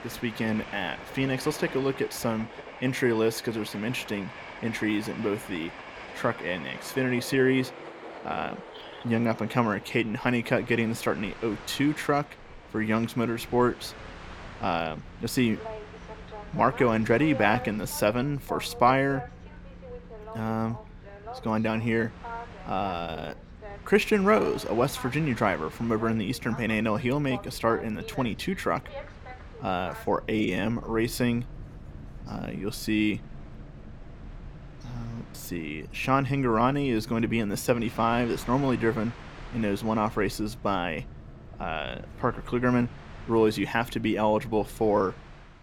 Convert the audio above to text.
this weekend at Phoenix. Let's take a look at some entry lists because there's some interesting entries in both the truck and the Xfinity series. Uh, young up and comer Caden Honeycutt getting the start in the O2 truck for Youngs Motorsports. Uh, you'll see Marco Andretti back in the seven for Spire. Um, it's going down here. Uh, Christian Rose, a West Virginia driver from over in the Eastern Panhandle. He'll make a start in the 22 truck uh, for AM racing. Uh, you'll see, uh, let's see, Sean Hingarani is going to be in the 75. That's normally driven in those one off races by uh, Parker Klugerman. The rule is you have to be eligible for